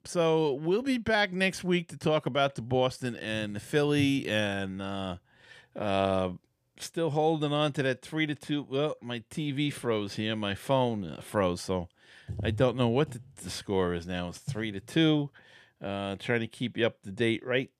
so we'll be back next week to talk about the Boston and the Philly and. Uh, uh, Still holding on to that three to two. Well, my TV froze here. My phone froze, so I don't know what the, the score is now. It's three to two. Uh Trying to keep you up to date right